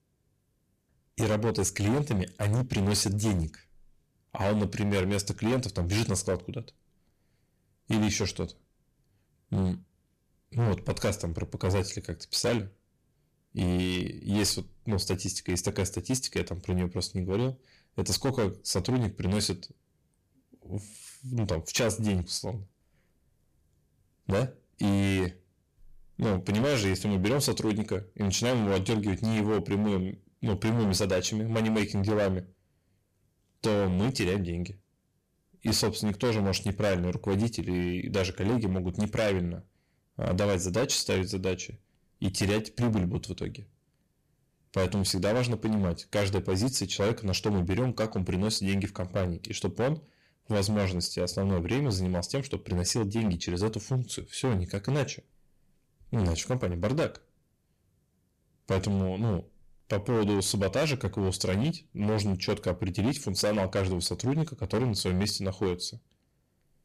И работая с клиентами, они приносят денег. А он, например, вместо клиентов там бежит на склад куда-то. Или еще что-то. Ну, вот подкаст там про показатели как-то писали. И есть вот, ну, статистика. Есть такая статистика, я там про нее просто не говорил. Это сколько сотрудник приносит в, ну, там в час денег, условно. Да? И... Ну, понимаешь же, если мы берем сотрудника и начинаем его отдергивать не его прямым, ну, прямыми задачами, манимейкинг делами, то мы теряем деньги. И собственник тоже может неправильный Руководители, и даже коллеги могут неправильно давать задачи, ставить задачи, и терять прибыль будут в итоге. Поэтому всегда важно понимать, каждая позиция человека, на что мы берем, как он приносит деньги в компании, и чтобы он в возможности основное время занимался тем, чтобы приносил деньги через эту функцию. Все, никак иначе. Иначе в компании бардак. Поэтому, ну, по поводу саботажа, как его устранить, нужно четко определить функционал каждого сотрудника, который на своем месте находится.